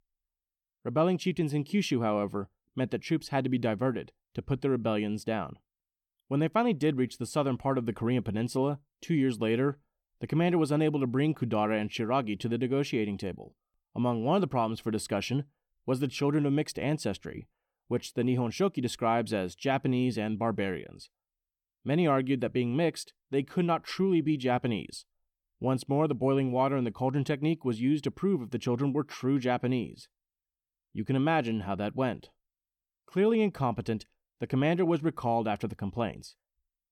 Rebelling chieftains in Kyushu, however, meant that troops had to be diverted to put the rebellions down. When they finally did reach the southern part of the Korean peninsula, two years later, the commander was unable to bring Kudara and Shiragi to the negotiating table. Among one of the problems for discussion was the children of mixed ancestry, which the Nihon Shoki describes as Japanese and barbarians. Many argued that being mixed, they could not truly be Japanese. Once more, the boiling water and the cauldron technique was used to prove if the children were true Japanese. You can imagine how that went. Clearly incompetent, the commander was recalled after the complaints.